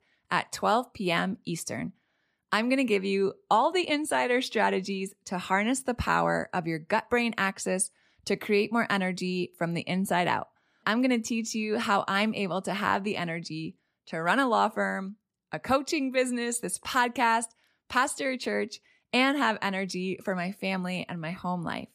at 12 p.m. Eastern. I'm gonna give you all the insider strategies to harness the power of your gut brain axis to create more energy from the inside out. I'm gonna teach you how I'm able to have the energy to run a law firm a coaching business this podcast pastor a church and have energy for my family and my home